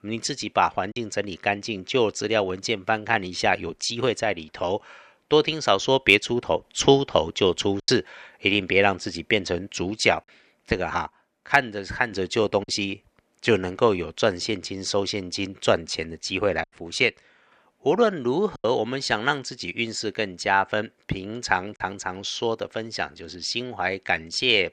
你自己把环境整理干净，旧资料文件翻看一下，有机会在里头。多听少说，别出头，出头就出事，一定别让自己变成主角。这个哈，看着看着旧东西。就能够有赚现金、收现金、赚钱的机会来浮现。无论如何，我们想让自己运势更加分，平常常常说的分享就是心怀感谢